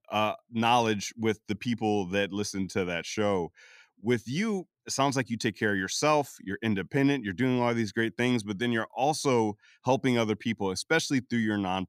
uh, knowledge with the people that listen to that show. With you, it sounds like you take care of yourself, you're independent, you're doing all of these great things, but then you're also helping other people, especially through your